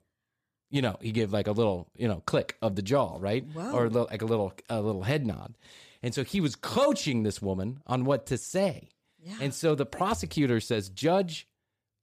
you know, he gave like a little you know click of the jaw, right, Whoa. or a little, like a little a little head nod. And so he was coaching this woman on what to say. Yeah. And so the prosecutor says, Judge.